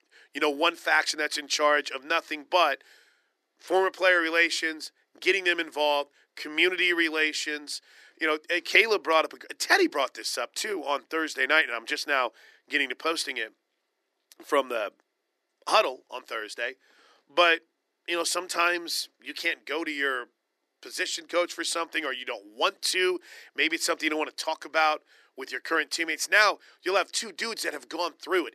you know one faction that's in charge of nothing but former player relations getting them involved community relations you know, Caleb brought up, Teddy brought this up too on Thursday night, and I'm just now getting to posting it from the huddle on Thursday. But, you know, sometimes you can't go to your position coach for something or you don't want to. Maybe it's something you don't want to talk about. With your current teammates, now you'll have two dudes that have gone through it